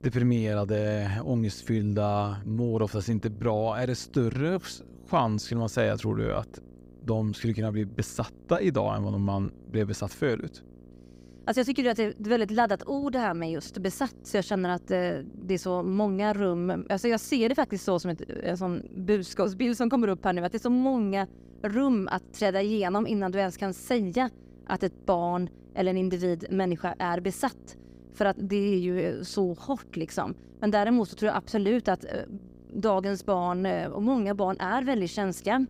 deprimerade, ångestfyllda, mår oftast inte bra. Är det större chans skulle man säga tror du att de skulle kunna bli besatta idag än vad man blev besatt förut? Alltså jag tycker att det är ett väldigt laddat ord det här med just besatt. Så jag känner att det är så många rum. Alltså jag ser det faktiskt så som en sån som, som kommer upp här nu. Att Det är så många rum att träda igenom innan du ens kan säga att ett barn eller en individ, människa är besatt. För att det är ju så hårt. Liksom. Men däremot så tror jag absolut att dagens barn och många barn är väldigt känsliga.